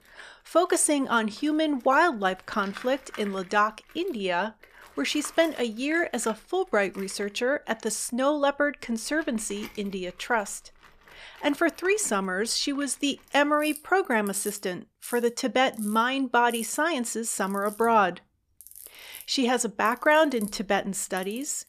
focusing on human wildlife conflict in Ladakh, India, where she spent a year as a Fulbright researcher at the Snow Leopard Conservancy India Trust. And for three summers, she was the Emory Program Assistant for the Tibet Mind Body Sciences Summer Abroad. She has a background in Tibetan studies,